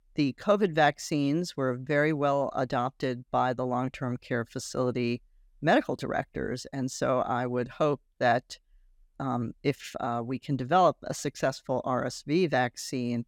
the COVID vaccines were very well adopted by the long term care facility medical directors. And so I would hope that. Um, if uh, we can develop a successful RSV vaccine,